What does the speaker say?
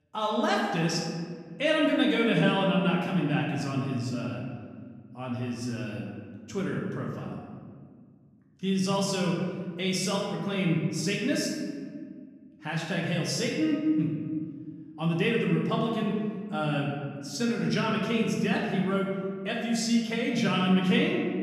a leftist, and I'm going to go to hell and I'm not coming back, is on his, uh, on his uh, Twitter profile. He's also a self proclaimed Satanist. Hashtag hail Satan. On the date of the Republican uh, Senator John McCain's death, he wrote "fuck John McCain."